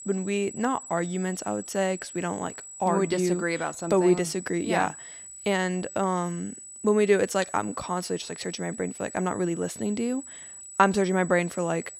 when we not arguments i would say because we don't like argue. we disagree about something but we disagree yeah, yeah. and um, when we do it's like i'm constantly just like searching my brain for like i'm not really listening to you i'm searching my brain for like